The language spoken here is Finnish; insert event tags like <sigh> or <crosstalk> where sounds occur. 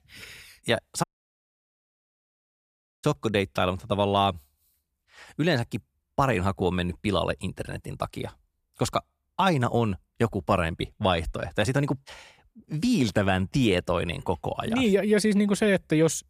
<tum> ja samalla sokko mutta tavallaan yleensäkin parin haku on mennyt pilalle internetin takia. Koska aina on joku parempi vaihtoehto. Ja siitä on niin kuin viiltävän tietoinen koko ajan. Niin, ja, ja siis niin kuin se, että jos,